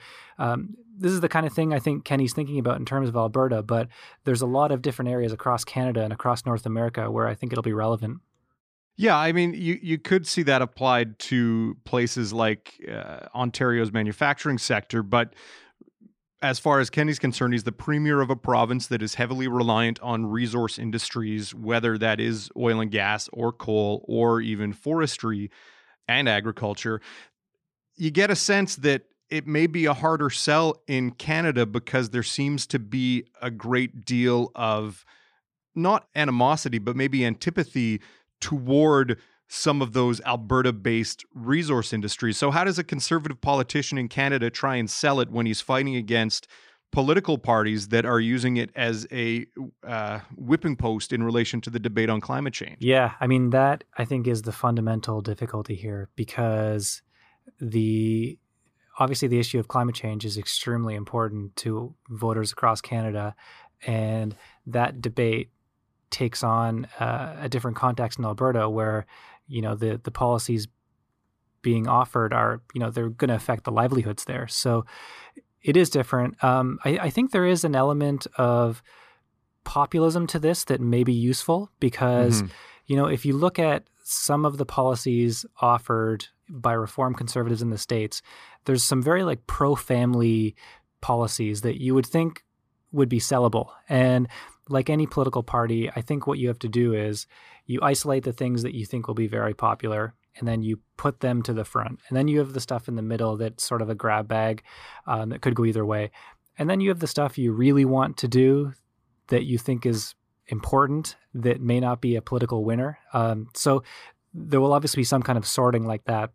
this is the kind of thing I think Kenny's thinking about in terms of Alberta, but there's a lot of different areas across Canada and across North America where I think it'll be relevant. Yeah, I mean, you you could see that applied to places like uh, Ontario's manufacturing sector, but. As far as Kenny's concerned, he's the premier of a province that is heavily reliant on resource industries, whether that is oil and gas or coal or even forestry and agriculture. You get a sense that it may be a harder sell in Canada because there seems to be a great deal of not animosity, but maybe antipathy toward some of those alberta-based resource industries so how does a conservative politician in canada try and sell it when he's fighting against political parties that are using it as a uh, whipping post in relation to the debate on climate change yeah i mean that i think is the fundamental difficulty here because the obviously the issue of climate change is extremely important to voters across canada and that debate Takes on uh, a different context in Alberta, where you know the the policies being offered are you know they're going to affect the livelihoods there. So it is different. Um, I, I think there is an element of populism to this that may be useful because mm-hmm. you know if you look at some of the policies offered by reform conservatives in the states, there's some very like pro-family policies that you would think would be sellable and like any political party i think what you have to do is you isolate the things that you think will be very popular and then you put them to the front and then you have the stuff in the middle that's sort of a grab bag um, that could go either way and then you have the stuff you really want to do that you think is important that may not be a political winner um, so there will obviously be some kind of sorting like that